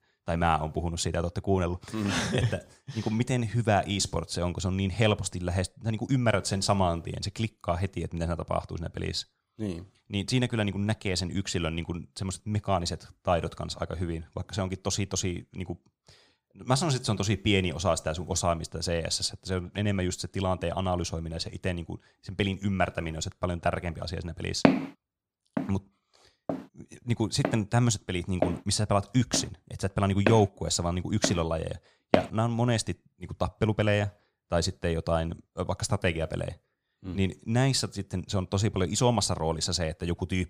tai mä oon puhunut siitä, että olette kuunnellut, mm. että niinku, miten hyvä e-sport se on, kun se on niin helposti lähes, että niinku ymmärrät sen saman tien, se klikkaa heti, että miten se tapahtuu siinä pelissä. Niin. niin. siinä kyllä niin näkee sen yksilön niin semmoiset mekaaniset taidot kanssa aika hyvin, vaikka se onkin tosi, tosi, niinku mä sanoisin, että se on tosi pieni osa sitä sun osaamista CS, että se on enemmän just se tilanteen analysoiminen ja se itse niin sen pelin ymmärtäminen on se että paljon tärkeämpi asia siinä pelissä. Mut, niin sitten tämmöiset pelit, niin kuin, missä sä pelat yksin, et sä et pelaa niin joukkueessa, vaan niin yksilönlajeja, ja nämä on monesti niin tappelupelejä tai sitten jotain, vaikka strategiapelejä, Mm. Niin näissä sitten se on tosi paljon isommassa roolissa se, että joku